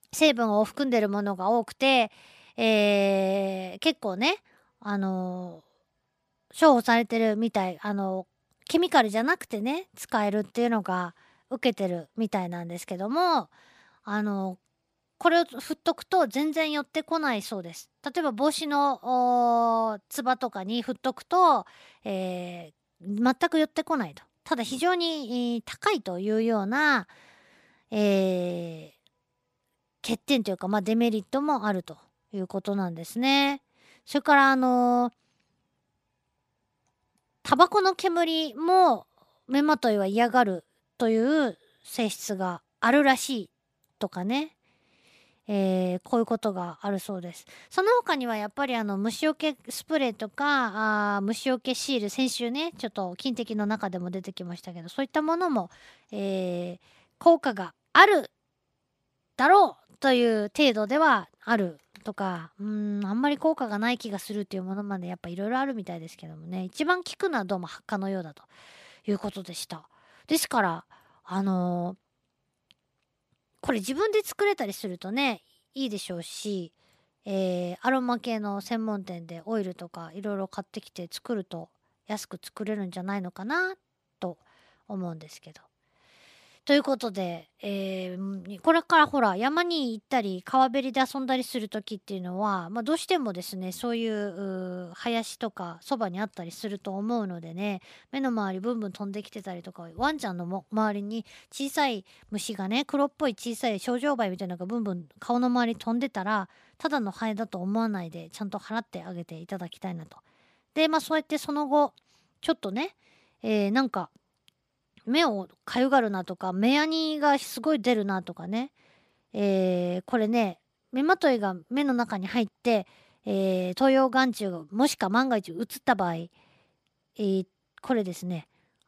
成分を含んでいるものが多くてえー、結構ね、処、あ、方、のー、されてるみたい、あのー、ケミカルじゃなくてね、使えるっていうのが受けてるみたいなんですけども、あのー、これを振っとくと、全然寄ってこないそうです。例えば、帽子のつばとかに振っとくと、えー、全く寄ってこないと、ただ、非常にいい高いというような、えー、欠点というか、まあ、デメリットもあると。いうことなんですね。それからあのタバコの煙も目まといは嫌がるという性質があるらしいとかね、えー、こういうことがあるそうです。その他にはやっぱりあの虫除けスプレーとか、ああ虫除けシール。先週ね、ちょっと金的の中でも出てきましたけど、そういったものも、えー、効果があるだろうという程度では。あるとかうんあんまり効果がない気がするっていうものまでやっぱいろいろあるみたいですけどもね一番効くのはですから、あのー、これ自分で作れたりするとねいいでしょうし、えー、アロマ系の専門店でオイルとかいろいろ買ってきて作ると安く作れるんじゃないのかなと思うんですけど。ということで、えー、これからほら山に行ったり川べりで遊んだりするときっていうのはまあ、どうしてもですねそういう,う林とかそばにあったりすると思うのでね目の周りブンブン飛んできてたりとかワンちゃんのも周りに小さい虫がね黒っぽい小さい少女牌みたいなのがブンブン顔の周り飛んでたらただのハエだと思わないでちゃんと払ってあげていただきたいなと。でまあそうやってその後ちょっとね、えー、なんか。目をかゆがるなとか目やにがすごい出るなとかね、えー、これね目まといが目の中に入って、えー、東洋眼虫がもしか万が一うつった場合、えー、これですね